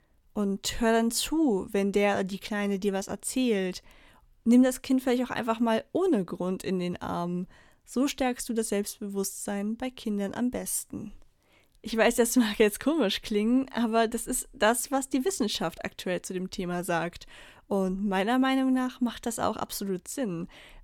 Und hör dann zu, wenn der oder die Kleine dir was erzählt, Nimm das Kind vielleicht auch einfach mal ohne Grund in den Arm. So stärkst du das Selbstbewusstsein bei Kindern am besten. Ich weiß, das mag jetzt komisch klingen, aber das ist das, was die Wissenschaft aktuell zu dem Thema sagt. Und meiner Meinung nach macht das auch absolut Sinn,